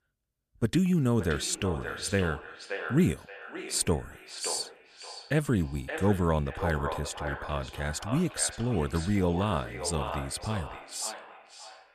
But do you know their stories? Their real stories? Every week over on the Pirate History podcast, we explore the real lives of these pirates.